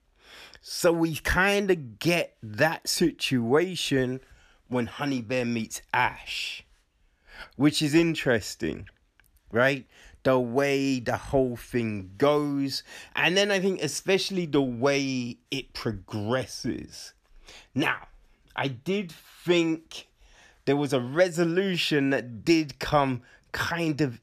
so we kind of get that situation when honey bear meets ash which is interesting right the way the whole thing goes and then i think especially the way it progresses now i did think there was a resolution that did come kind of